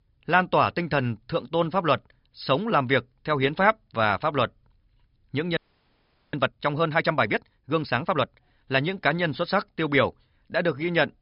lan tỏa tinh thần thượng tôn pháp luật, sống làm việc theo hiến pháp và pháp luật những nhân vật trong hơn 200 bài viết gương sáng pháp luật là những cá nhân xuất sắc tiêu biểu đã được ghi nhận